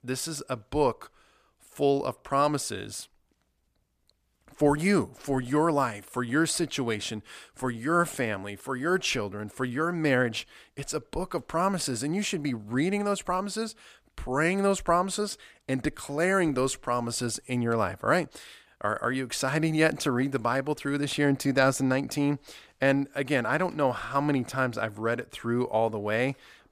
this is a book full of promises for you for your life for your situation for your family for your children for your marriage it's a book of promises and you should be reading those promises praying those promises and declaring those promises in your life all right are, are you excited yet to read the bible through this year in 2019 and again i don't know how many times i've read it through all the way